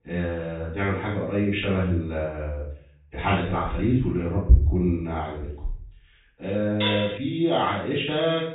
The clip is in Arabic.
نعمل حاجة قريب شبه حلقة العفاريت واللي يا رب تكون عجبتكم. آه في عائشة آه